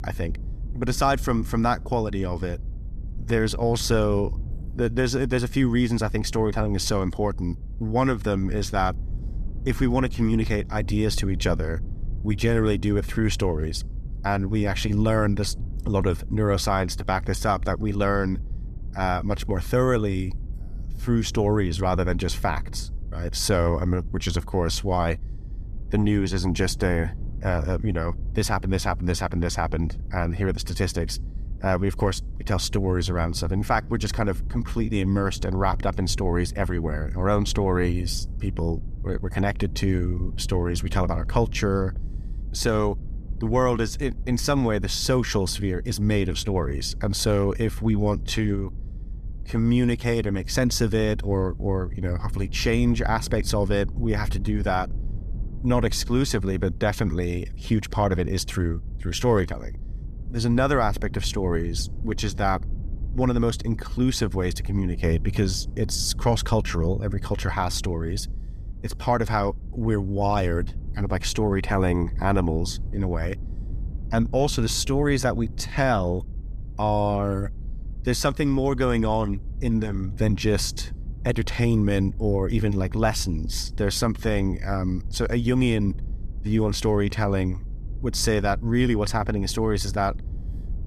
I think. But aside from from that quality of it, there's also there's there's a few reasons I think storytelling is so important. One of them is that if we want to communicate ideas to each other, we generally do it through stories, and we actually learn this a lot of neuroscience to back this up that we learn uh, much more thoroughly through stories rather than just facts, right? So, I mean, which is of course why the news isn't just a, uh, a you know this happened, this happened, this happened, this happened, and here are the statistics. Uh, we of course we tell stories around stuff. In fact, we're just kind of completely immersed and wrapped up in stories everywhere. Our own stories, people. We're connected to stories. we tell about our culture. So the world is in some way, the social sphere is made of stories. And so if we want to communicate or make sense of it or, or you know hopefully change aspects of it, we have to do that not exclusively, but definitely a huge part of it is through through storytelling. There's another aspect of stories, which is that one of the most inclusive ways to communicate because it's cross-cultural, every culture has stories. It's part of how we're wired, kind of like storytelling animals in a way. And also, the stories that we tell are there's something more going on in them than just entertainment or even like lessons. There's something. Um, so, a Jungian view on storytelling would say that really what's happening in stories is that